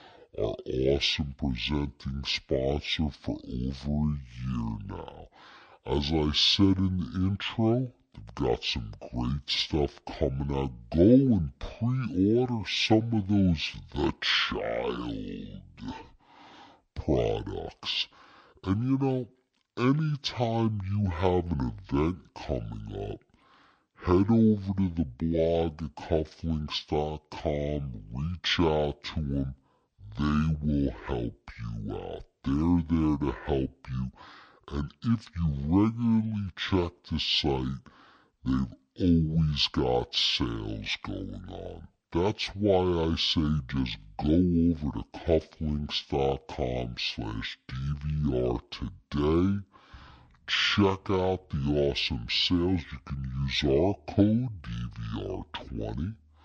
our awesome presenting sponsor for over a year now as i said in the intro they've got some great stuff coming out go and pre-order some of those the child products and you know Anytime you have an event coming up, head over to the blog at cufflinks.com, reach out to them. They will help you out. They're there to help you. And if you regularly check the site, they've always got sales going on. That's why I say just go over to cufflinks.com/slash DVR today. Check out the awesome sales. You can use our code DVR20,